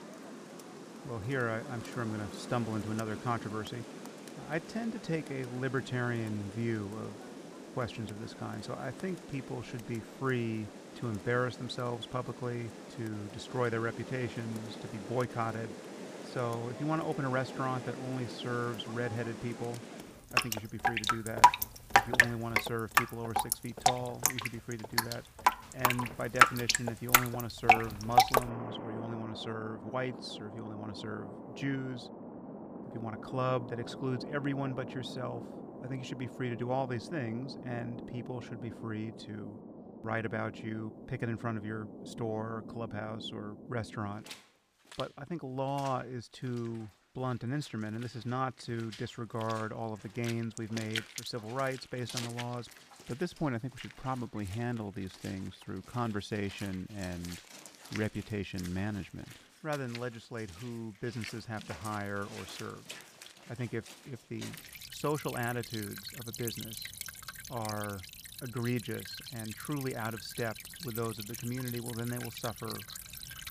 Well, here I, I'm sure I'm going to stumble into another controversy. I tend to take a libertarian view of questions of this kind. So I think people should be free. To embarrass themselves publicly, to destroy their reputations, to be boycotted. So, if you want to open a restaurant that only serves redheaded people, I think you should be free to do that. If you only want to serve people over six feet tall, you should be free to do that. And by definition, if you only want to serve Muslims or you only want to serve whites or if you only want to serve Jews, if you want a club that excludes everyone but yourself, I think you should be free to do all these things and people should be free to. Write about you. Pick it in front of your store, or clubhouse, or restaurant. But I think law is too blunt an instrument, and this is not to disregard all of the gains we've made for civil rights based on the laws. But at this point, I think we should probably handle these things through conversation and reputation management, rather than legislate who businesses have to hire or serve. I think if if the social attitudes of a business are Egregious and truly out of step with those of the community, well, then they will suffer